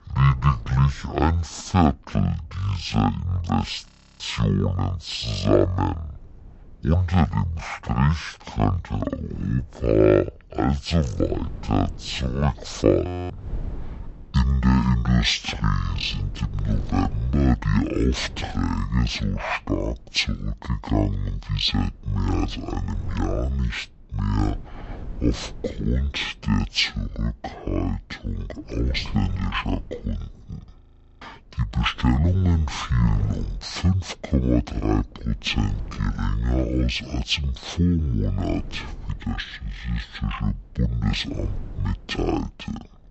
lediglich ein Viertel dieser Investitionen zusammen. Unter dem Strich könnte Europa also weiter zurückfallen. In der Industrie sind im November die Aufträge so stark zurückgegangen wie seit mehr als einem Jahr nicht mehr aufgrund der Zurückhaltung ausländischer Kunden. Die Bestellungen fielen um 5,3 Prozent geringer aus als im Vormonat, wie das Statistische Bundesamt mitteilte.